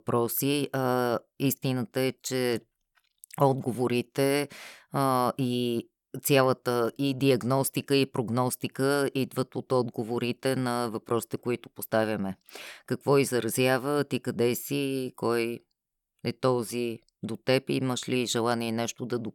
Истината е, че Отговорите а, и цялата и диагностика, и прогностика идват от отговорите на въпросите, които поставяме. Какво изразява, ти къде си, кой е този до теб, имаш ли желание нещо да